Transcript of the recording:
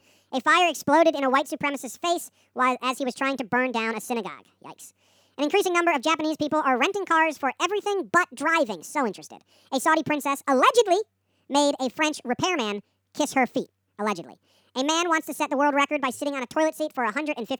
A fire exploded in a white supremacist's face while, as he was trying to burn down a synagogue. Yikes. An increasing number of Japanese people are renting cars for everything but driving. So interested. A Saudi princess allegedly. Made a French repairman kiss her feet, allegedly. A man wants to set the world record by sitting on a toilet seat for